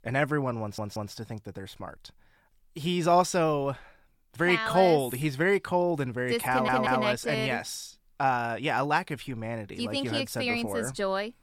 and everyone wants to think that they're smart. He's also very callous. cold. He's very cold and very callous. And yes. Uh, yeah, a lack of humanity. Do you like think you had he experiences joy?